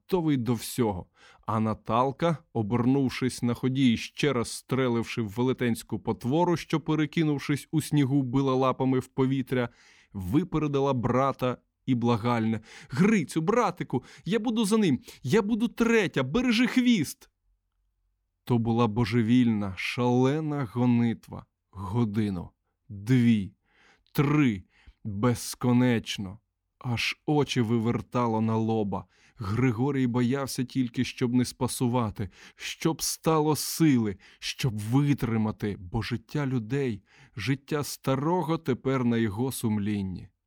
до всього. А Наталка, обернувшись на ході і ще раз стреливши в велетенську потвору, що, перекинувшись у снігу, била лапами в повітря, випередила брата і благальне Грицю, братику, я буду за ним, я буду третя, бережи хвіст. То була божевільна, шалена гонитва годину. Дві, три, безконечно, аж очі вивертало на лоба. Григорій боявся тільки, щоб не спасувати, щоб стало сили, щоб витримати, бо життя людей, життя старого тепер на його сумлінні.